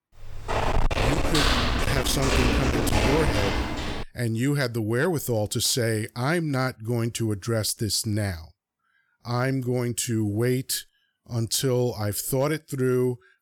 you could have something come into your head. And you had the wherewithal to say, I'm not going to address this now. I'm going to wait until I've thought it through,